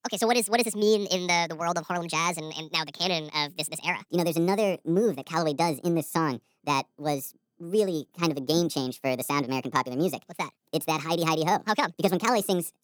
Okay, so what is what does this mean in the the world of Harlem jazz and and now the canon of this this era? You know, there's another move that Calloway does in this song that was really kind of a game change for the sound of American popular music. What's that? It's that "Heidi, Heidi, ho." How come? Because when Calloway sings.